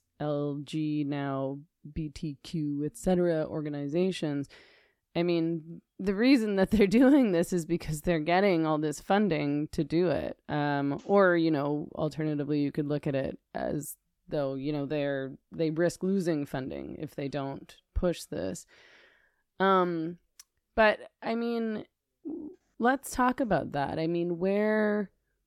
lg now btq etc organizations i mean the reason that they're doing this is because they're getting all this funding to do it um, or you know alternatively you could look at it as though you know they're they risk losing funding if they don't push this um, but I mean, let's talk about that. I mean, where